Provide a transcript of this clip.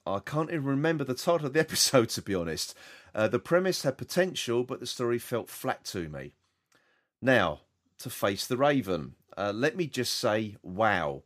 I can't even remember the title of the episode to be honest. Uh, the premise had potential, but the story felt flat to me. Now, to face the Raven, uh, let me just say, wow.